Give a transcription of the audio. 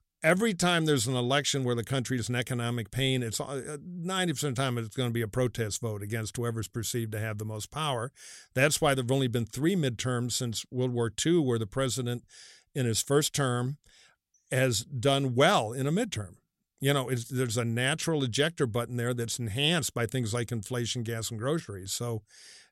every time there's an election where the country is in economic pain, it's 90% of the time it's going to be a protest vote against whoever's perceived to have the most power. That's why there have only been three midterms since World War II where the president in his first term has done well in a midterm. You know, it's, there's a natural ejector button there that's enhanced by things like inflation, gas, and groceries. So,